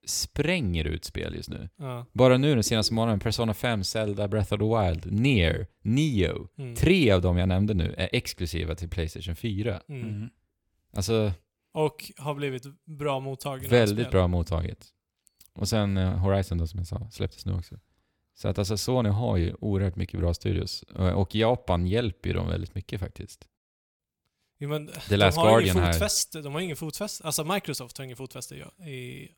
spränger ut spel just nu. Ja. Bara nu den senaste månaden. Persona 5, Zelda, Breath of the Wild, Nier, Nio. Mm. Tre av dem jag nämnde nu är exklusiva till Playstation 4. Mm. Alltså, Och har blivit bra mottagna. Väldigt bra mottaget. Och sen ja. Horizon då, som jag sa, släpptes nu också. Så att alltså Sony har ju oerhört mycket bra studios. Och Japan hjälper ju dem väldigt mycket faktiskt. Det Jo, de, Last har här. de har ingen fotfäste. Alltså Microsoft har ingen fotfäste ja, i